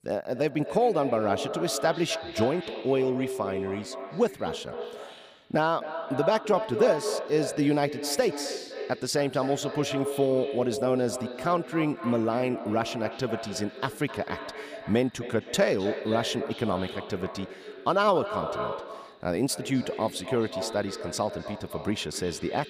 They're, they've been called on by Russia to establish joint oil refineries with Russia. Now, the backdrop to this is the United States, at the same time also pushing for what is known as the Countering Malign Russian Activities in Africa Act, meant to curtail Russian economic activity on our continent. Now, the Institute of Security Studies consultant Peter Fabricia says the